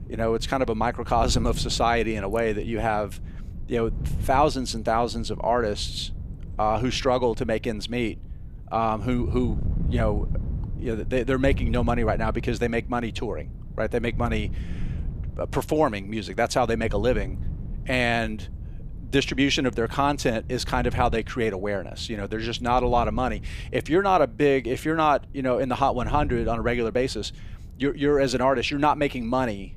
you know, it's kind of a microcosm of society in a way that you have, you know, thousands and thousands of artists uh, who struggle to make ends meet, um, who who You know, know, they they're making no money right now because they make money touring, right? They make money performing music. That's how they make a living, and distribution of their content is kind of how they create awareness. You know, there's just not a lot of money. If you're not a big, if you're not, you know, in the Hot 100 on a regular basis, you're you're as an artist, you're not making money